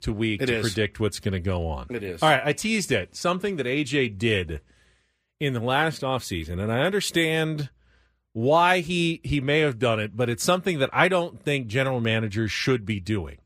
to week it to is. predict what's going to go on. It is. All right, I teased it. Something that AJ did in the last offseason and I understand why he he may have done it, but it's something that I don't think general managers should be doing.